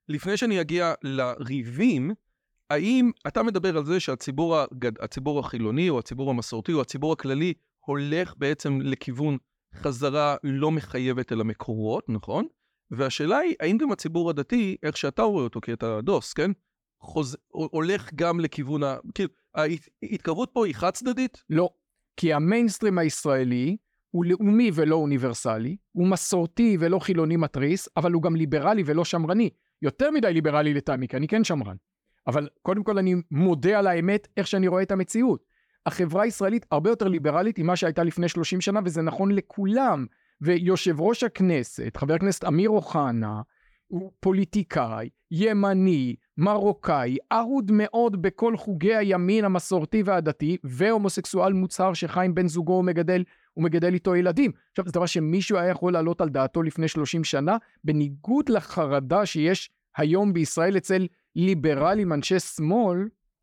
לפני שאני אגיע לריבים, האם אתה מדבר על זה שהציבור החילוני או הציבור המסורתי או הציבור הכללי הולך בעצם לכיוון... חזרה לא מחייבת אל המקורות, נכון? והשאלה היא, האם גם הציבור הדתי, איך שאתה רואה אותו, כי אתה דוס, כן? חוז... הולך גם לכיוון ה... כאילו, ההתקרבות פה היא חד-צדדית? לא, כי המיינסטרים הישראלי הוא לאומי ולא אוניברסלי, הוא מסורתי ולא חילוני מתריס, אבל הוא גם ליברלי ולא שמרני. יותר מדי ליברלי לטעמי, כי אני כן שמרן. אבל קודם כל אני מודה על האמת איך שאני רואה את המציאות. החברה הישראלית הרבה יותר ליברלית ממה שהייתה לפני 30 שנה וזה נכון לכולם. ויושב ראש הכנסת, חבר הכנסת אמיר אוחנה, הוא פוליטיקאי, ימני, מרוקאי, ערוד מאוד בכל חוגי הימין המסורתי והדתי, והומוסקסואל מוצהר שחי עם בן זוגו ומגדל, ומגדל איתו ילדים. עכשיו זה דבר שמישהו היה יכול לעלות על דעתו לפני 30 שנה, בניגוד לחרדה שיש היום בישראל אצל ליברלים אנשי שמאל.